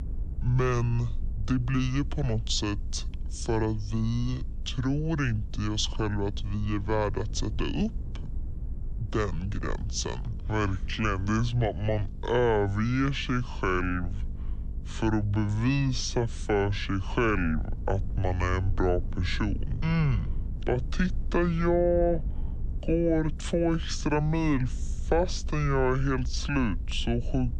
men det blir ju på något sätt för att vi tror inte i oss själva att vi är värda att sätta upp den gränsen. Verkligen. Det är som att man överger sig själv för att bevisa för sig själv att man är en bra person. Mm. Bara titta, jag... Går två extra mil fast jag är helt slut, så sjukt